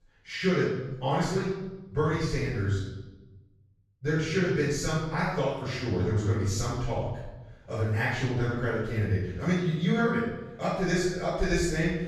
should have, honestly, Bernie Sanders, there should have been some, I thought for sure there was going to be some talk. Of an actual Democratic candidate. I mean, you, you heard it up to this up to this thing.